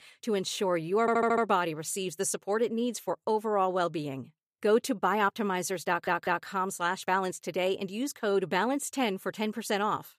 to ensure your body receives the support it needs for overall well being. Go to biooptimizerscom slash balance today and use code BALANCE10 for 10% off.